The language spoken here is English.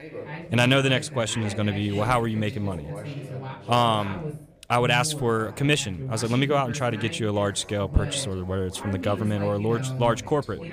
and I know the next question is going to be, well, how are you making money? Um, I would ask for a commission. I was like, let me go out and try to get you a large scale purchase order, whether it's from the government or a large large corporate.